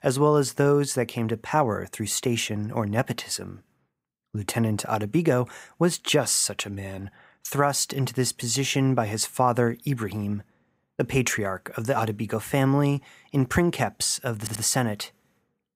as well as those that came to power through station or nepotism. Lieutenant Adebigo was just such a man, thrust into this position by his father Ibrahim, the patriarch of the Adebigo family, in princeps of the Senate.